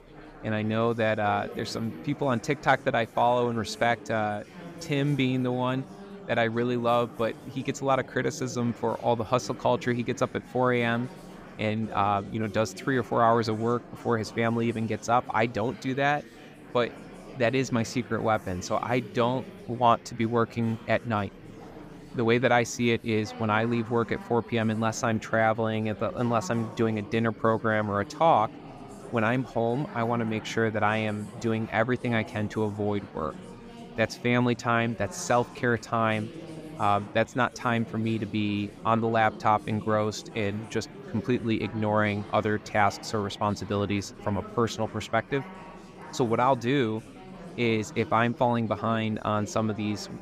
and i know that uh, there's some people on tiktok that i follow and respect uh, tim being the one that i really love but he gets a lot of criticism for all the hustle culture he gets up at 4 a.m and, um, you know, does three or four hours of work before his family even gets up. I don't do that, but that is my secret weapon. So I don't want to be working at night. The way that I see it is when I leave work at 4 p.m., unless I'm traveling, unless I'm doing a dinner program or a talk, when I'm home, I want to make sure that I am doing everything I can to avoid work. That's family time, that's self care time. Uh, that's not time for me to be on the laptop, engrossed in just completely ignoring other tasks or responsibilities. From a personal perspective, so what I'll do is if I'm falling behind on some of these,